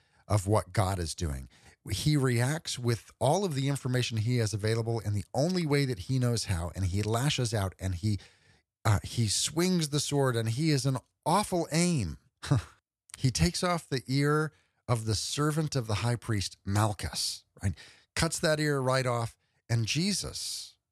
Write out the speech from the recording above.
of what god is doing he reacts with all of the information he has available in the only way that he knows how and he lashes out and he, uh, he swings the sword and he is an awful aim he takes off the ear of the servant of the high priest malchus right cuts that ear right off and jesus